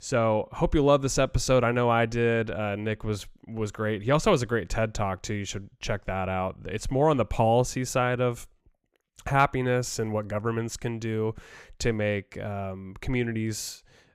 So, hope you love this episode. I know I did uh, Nick was was great. He also has a great TED talk too. You should check that out. It's more on the policy side of happiness and what governments can do to make um, communities